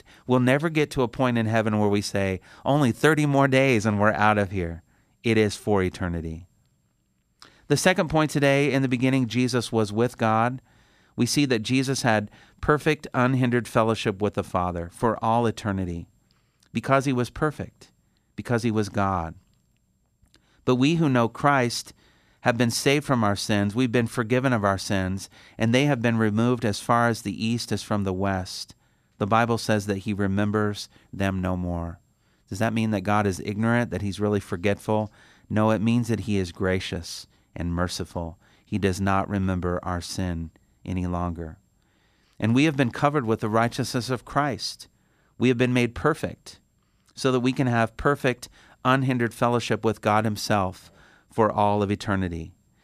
We'll never get to a point in heaven where we say, only 30 more days and we're out of here. It is for eternity. The second point today in the beginning Jesus was with God. We see that Jesus had perfect unhindered fellowship with the Father for all eternity because he was perfect, because he was God. But we who know Christ have been saved from our sins, we've been forgiven of our sins, and they have been removed as far as the east is from the west. The Bible says that he remembers them no more. Does that mean that God is ignorant, that he's really forgetful? No, it means that he is gracious and merciful, he does not remember our sin any longer. and we have been covered with the righteousness of christ. we have been made perfect, so that we can have perfect, unhindered fellowship with god himself for all of eternity.